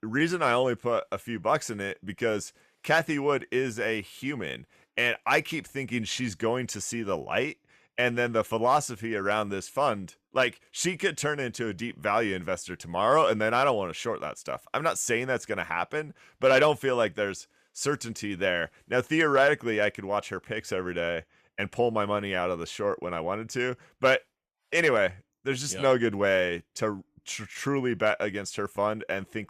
reason I only put a few bucks in it because Kathy Wood is a human, and I keep thinking she's going to see the light and then the philosophy around this fund like she could turn into a deep value investor tomorrow and then I don't want to short that stuff. I'm not saying that's going to happen, but I don't feel like there's certainty there. Now theoretically I could watch her picks every day and pull my money out of the short when I wanted to, but anyway, there's just yeah. no good way to tr- truly bet against her fund and think